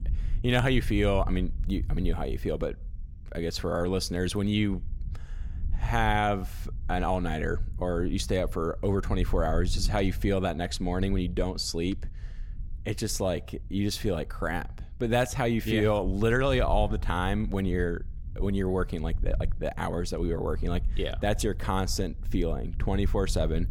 you know how you feel. I mean, you I mean you know how you feel, but I guess for our listeners, when you have an all-nighter or you stay up for over 24 hours just how you feel that next morning when you don't sleep it's just like you just feel like crap but that's how you feel yeah. literally all the time when you're when you're working like the like the hours that we were working like yeah that's your constant feeling 24 7